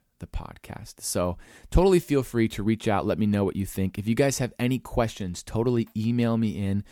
the podcast. So totally feel free to reach out. Let me know what you think. If you guys have any questions, totally email me in